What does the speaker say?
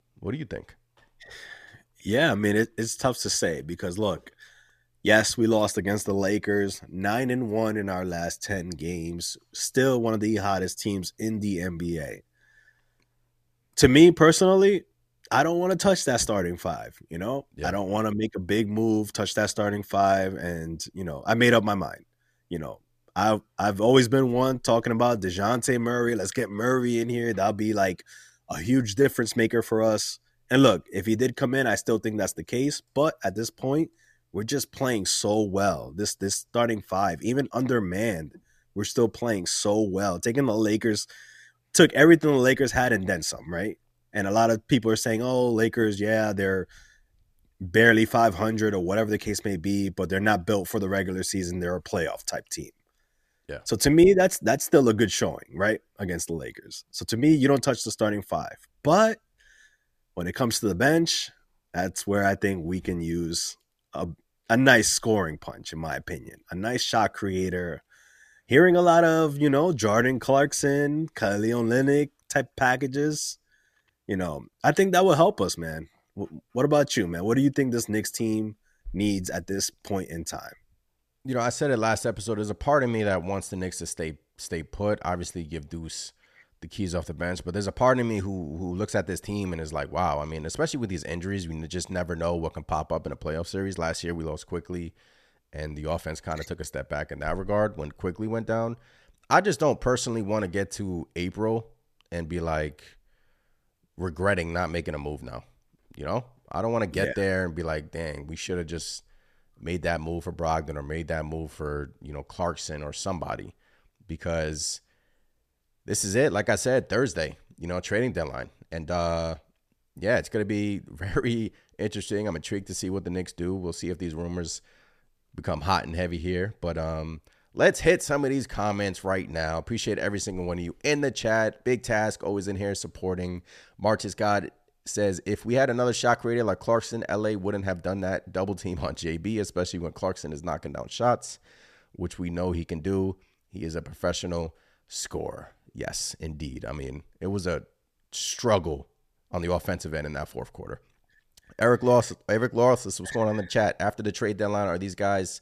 What do you think? Yeah, I mean, it's tough to say because look, yes, we lost against the Lakers nine and one in our last 10 games. Still one of the hottest teams in the NBA. To me personally. I don't want to touch that starting five, you know? Yeah. I don't want to make a big move, touch that starting five. And, you know, I made up my mind. You know, I've I've always been one talking about DeJounte Murray. Let's get Murray in here. That'll be like a huge difference maker for us. And look, if he did come in, I still think that's the case. But at this point, we're just playing so well. This this starting five, even undermanned, we're still playing so well. Taking the Lakers, took everything the Lakers had and then some, right? and a lot of people are saying oh lakers yeah they're barely 500 or whatever the case may be but they're not built for the regular season they're a playoff type team. Yeah. So to me that's that's still a good showing, right? against the Lakers. So to me you don't touch the starting five. But when it comes to the bench, that's where I think we can use a, a nice scoring punch in my opinion, a nice shot creator. Hearing a lot of, you know, Jordan Clarkson, Kyle linick type packages. You know, I think that will help us, man. W- what about you, man? What do you think this Knicks team needs at this point in time? You know, I said it last episode. There's a part of me that wants the Knicks to stay, stay put. Obviously, give Deuce the keys off the bench. But there's a part of me who who looks at this team and is like, wow. I mean, especially with these injuries, we just never know what can pop up in a playoff series. Last year, we lost quickly, and the offense kind of took a step back in that regard when quickly went down. I just don't personally want to get to April and be like. Regretting not making a move now, you know, I don't want to get yeah. there and be like, dang, we should have just made that move for Brogdon or made that move for you know Clarkson or somebody because this is it. Like I said, Thursday, you know, trading deadline, and uh, yeah, it's gonna be very interesting. I'm intrigued to see what the Knicks do. We'll see if these rumors become hot and heavy here, but um. Let's hit some of these comments right now. Appreciate every single one of you in the chat. Big task, always in here supporting. Martis God says, if we had another shot creator like Clarkson, LA wouldn't have done that double team on JB, especially when Clarkson is knocking down shots, which we know he can do. He is a professional scorer. Yes, indeed. I mean, it was a struggle on the offensive end in that fourth quarter. Eric Loss, Eric Lawson, Loss, what's going on in the chat? After the trade deadline, are these guys